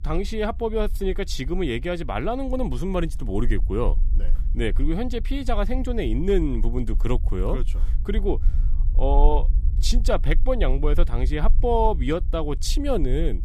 당시 합법이었으니까 지금은 얘기하지 말라는 거는 무슨 말인지도 모르겠고요. 네. 네, 그리고 현재 피해자가 생존에 있는 부분도 그렇고요. 그렇죠. 그리고 어, 진짜 100번 양보해서 당시에 합법이었다고 치면은